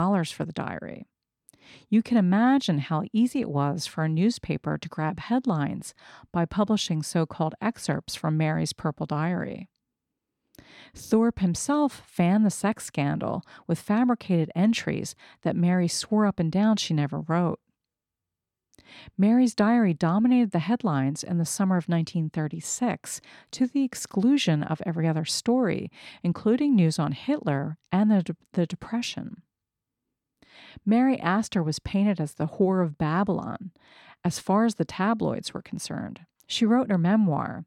for the diary. You can imagine how easy it was for a newspaper to grab headlines by publishing so called excerpts from Mary's purple diary thorpe himself fanned the sex scandal with fabricated entries that mary swore up and down she never wrote mary's diary dominated the headlines in the summer of 1936 to the exclusion of every other story including news on hitler and the, de- the depression mary astor was painted as the whore of babylon as far as the tabloids were concerned she wrote her memoir